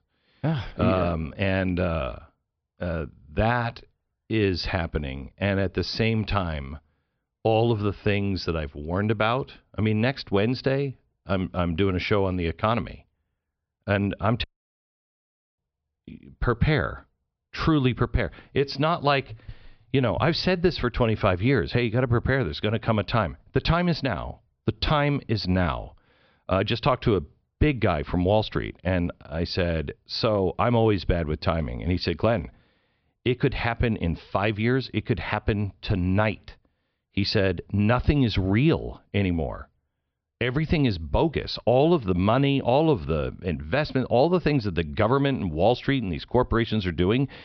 ah, yeah. um and uh, uh that is happening. And at the same time, all of the things that I've warned about, I mean, next Wednesday, I'm I'm doing a show on the economy. And I'm telling prepare. Truly prepare. It's not like, you know, I've said this for 25 years. Hey, you got to prepare. There's gonna come a time. The time is now. The time is now. I uh, just talked to a big guy from Wall Street, and I said, So I'm always bad with timing. And he said, Glenn. It could happen in five years. It could happen tonight. He said, nothing is real anymore. Everything is bogus. All of the money, all of the investment, all the things that the government and Wall Street and these corporations are doing,